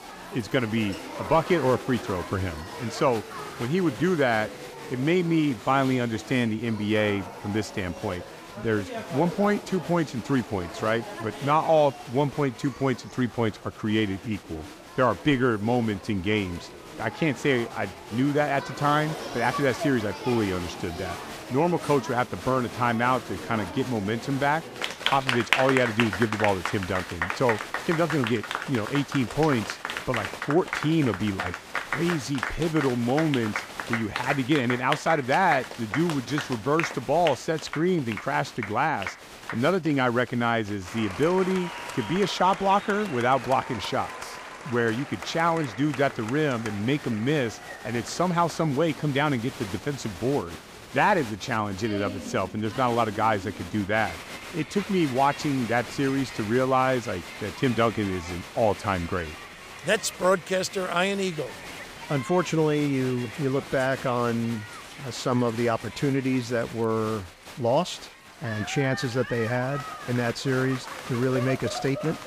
It's going to be a bucket or a free throw for him. And so when he would do that, it made me finally understand the NBA from this standpoint. There's one point, two points, and three points, right? But not all one point, two points, and three points are created equal. There are bigger moments in games. I can't say I knew that at the time, but after that series, I fully understood that. Normal coach would have to burn a timeout to kind of get momentum back. Popovich, all he had to do was give the ball to Tim Duncan. So Tim Duncan will get you know 18 points, but like 14 will be like crazy pivotal moments where you had to get. in. And then outside of that, the dude would just reverse the ball, set screens, and crash the glass. Another thing I recognize is the ability to be a shot blocker without blocking shots, where you could challenge dudes at the rim and make them miss, and then somehow some way come down and get the defensive board. That is a challenge in and of itself, and there's not a lot of guys that could do that. It took me watching that series to realize like, that Tim Duncan is an all time great. Nets broadcaster, Ian Eagle. Unfortunately, you, you look back on uh, some of the opportunities that were lost and chances that they had in that series to really make a statement,